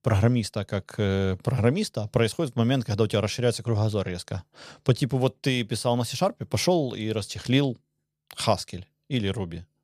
программиста как программиста происходят в момент, когда у тебя расширяется кругозор резко. По типу, вот ты писал на C-Sharp, пошел и расчехлил Haskell или Ruby.